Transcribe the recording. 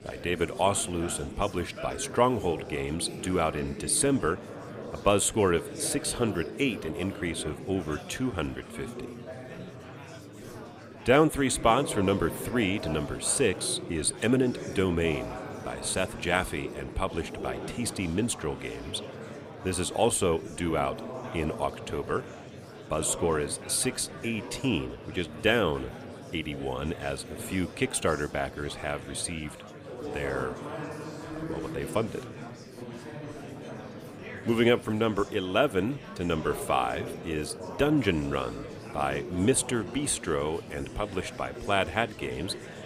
by David Osloos and published by Stronghold Games, due out in December, a buzz score of 608, an increase of over 250. Down three spots from number 3 to number 6 is Eminent Domain by Seth Jaffe and published by Tasty Minstrel Games. This is also due out in October. Buzz score is 618, which is down 81 as a few Kickstarter backers have received their, uh, well, what they funded. Moving up from number 11 to number 5 is Dungeon Run by Mr. Bistro and published by Plaid Hat Games.